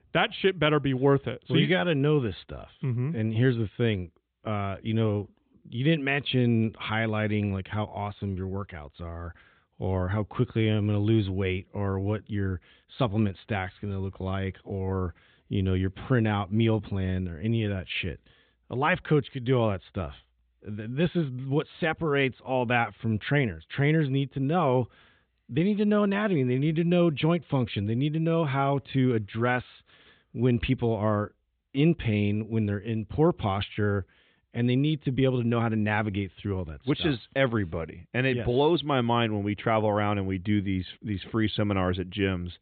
That shit better be worth it. So well, you, you- got to know this stuff. Mm-hmm. And here's the thing. Uh, you know, you didn't mention highlighting like how awesome your workouts are or how quickly I'm gonna lose weight or what your supplement stack's gonna look like or you know your printout meal plan or any of that shit. A life coach could do all that stuff. This is what separates all that from trainers. Trainers need to know they need to know anatomy. They need to know joint function. They need to know how to address when people are in pain, when they're in poor posture. And they need to be able to know how to navigate through all that, which stuff. which is everybody. And it yes. blows my mind when we travel around and we do these these free seminars at gyms,